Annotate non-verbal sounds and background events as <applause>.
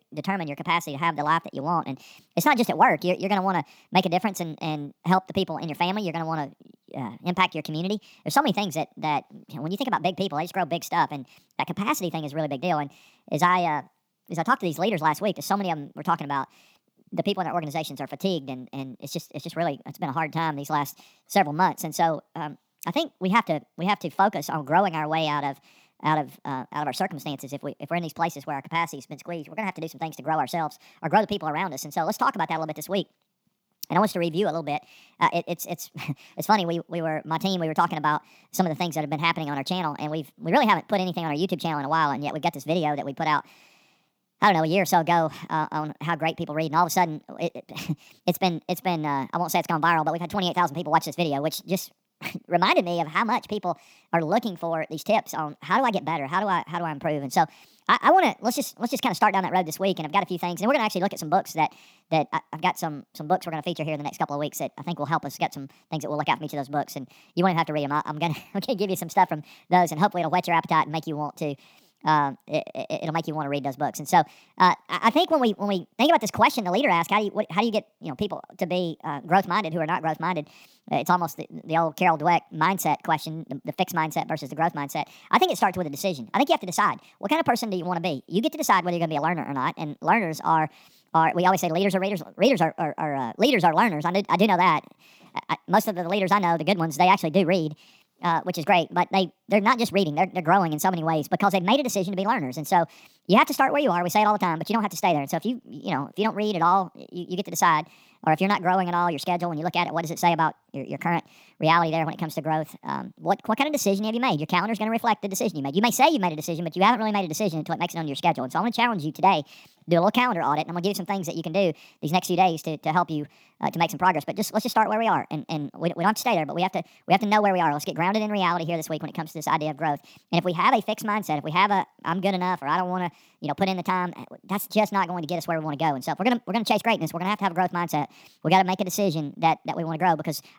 determine your capacity to have the life that you want, and it's not just at work. You're you're going to want to Make a difference and and help the people in your family. You're going to want to uh, impact your community. There's so many things that that you know, when you think about big people, they just grow big stuff, and that capacity thing is a really big deal. And as I uh, as I talked to these leaders last week, there's so many of them were talking about the people in their organizations are fatigued, and and it's just it's just really it's been a hard time these last several months, and so. Um, I think we have to we have to focus on growing our way out of out of uh, out of our circumstances. If we if we're in these places where our capacity's been squeezed, we're going to have to do some things to grow ourselves or grow the people around us. And so let's talk about that a little bit this week. And I want us to review a little bit. Uh, it, it's it's it's funny. We we were my team. We were talking about. Some of the things that have been happening on our channel and we've we really haven't put anything on our YouTube channel in a while and yet we've got this video that we put out i don't know a year or so ago uh, on how great people read and all of a sudden it, it it's been it's been uh I won't say it's gone viral but we've had twenty eight thousand people watch this video which just <laughs> reminded me of how much people are looking for these tips on how do I get better how do i how do I improve and so I, I want to, let's just, let's just kind of start down that road this week. And I've got a few things and then we're going to actually look at some books that, that I, I've got some, some books we're going to feature here in the next couple of weeks that I think will help us get some things that we'll look out from each of those books and you won't even have to read them. I, I'm going <laughs> to give you some stuff from those and hopefully it'll whet your appetite and make you want to uh, it, it, it'll make you want to read those books. And so uh, I, I think when we, when we, think about this question the leader asks, how do you what, how do you get you know people to be uh, growth minded who are not growth minded it's almost the, the old Carol Dweck mindset question the, the fixed mindset versus the growth mindset I think it starts with a decision I think you have to decide what kind of person do you want to be you get to decide whether you're going to be a learner or not and learners are are we always say leaders are readers readers are are, are uh, leaders are learners I do I do know that. I, most of the leaders I know the good ones they actually do read uh, which is great but they are not just reading they're, they're growing in so many ways because they've made a decision to be learners and so you have to start where you are we say it all the time, but you don't have to stay there and so if you you know if you don't read at all you, you get to decide or if you're not growing at all your schedule when you look at it, what does it say about your, your current? reality there when it comes to growth um, what what kind of decision have you made your calendar is going to reflect the decision you made you may say you've made a decision but you haven't really made a decision until it makes it onto your schedule and so i want to challenge you today do a little calendar audit and i'm going to give you some things that you can do these next few days to, to help you uh, to make some progress but just let's just start where we are and and we, we don't have to stay there but we have to we have to know where we are let's get grounded in reality here this week when it comes to this idea of growth and if we have a fixed mindset if we have a i'm good enough or i don't want to you know put in the time that's just not going to get us where we want to go and so if we're going to we're going to chase greatness we're going to have to have a growth mindset we got to make a decision that that we want to grow because